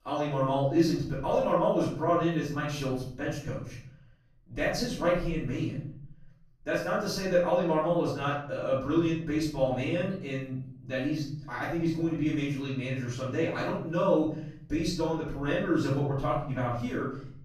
Ali Marmal isn't, but Ali Marmal was brought in as Mike Schilt's bench coach. That's his right hand man. That's not to say that Ali Marmal is not a brilliant baseball man and that he's, I think he's going to be a major league manager someday. I don't know based on the parameters of what we're talking about here,